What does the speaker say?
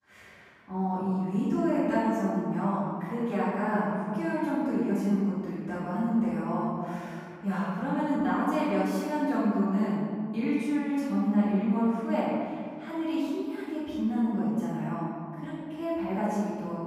어이 위도에 따라서는요 극 야가 6개월 정도 이어지는 것도 있다고 하는데요 야 그러면은 낮에 몇 시간 정도는 일출 전이나 일몰 후에 하늘이 희미하게 빛나는 거 있잖아요 그렇게 밝아지기도